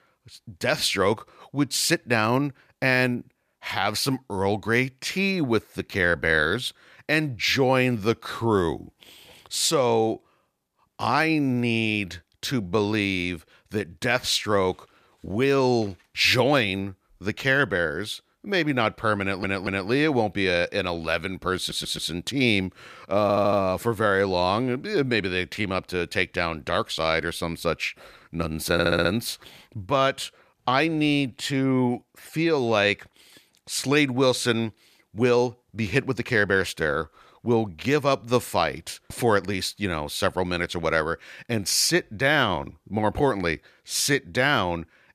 Deathstroke would sit down and have some Earl Grey tea with the Care Bears and join the crew. So I need to believe that Deathstroke will join the Care Bears. Maybe not permanently. It won't be a, an 11 person team uh, for very long. Maybe they team up to take down Darkseid or some such nonsense. But I need to feel like Slade Wilson will be hit with the Care Bear stare, will give up the fight for at least you know several minutes or whatever, and sit down. More importantly, sit down